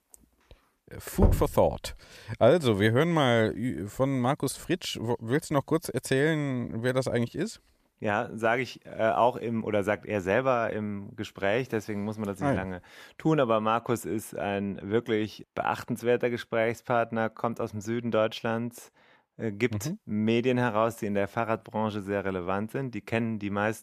Food for thought. Also, wir hören mal von Markus Fritsch. Willst du noch kurz erzählen, wer das eigentlich ist? Ja, sage ich äh, auch im oder sagt er selber im Gespräch. Deswegen muss man das Hi. nicht lange tun. Aber Markus ist ein wirklich beachtenswerter Gesprächspartner, kommt aus dem Süden Deutschlands, äh, gibt mhm. Medien heraus, die in der Fahrradbranche sehr relevant sind. Die kennen die